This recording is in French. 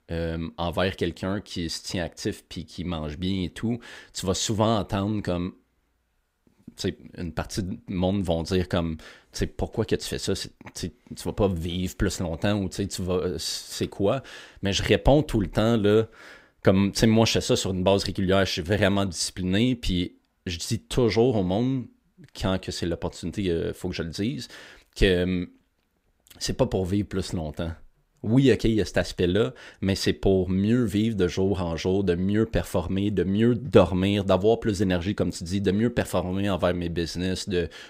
Euh, envers quelqu'un qui se tient actif puis qui mange bien et tout, tu vas souvent entendre comme, une partie du monde vont dire comme, sais pourquoi que tu fais ça, c'est, tu vas pas vivre plus longtemps ou tu vas, c'est quoi Mais je réponds tout le temps là, comme, tu sais moi je fais ça sur une base régulière, je suis vraiment discipliné puis je dis toujours au monde quand que c'est l'opportunité, il euh, faut que je le dise, que c'est pas pour vivre plus longtemps. Oui, OK, il y a cet aspect-là, mais c'est pour mieux vivre de jour en jour, de mieux performer, de mieux dormir, d'avoir plus d'énergie, comme tu dis, de mieux performer envers mes business, de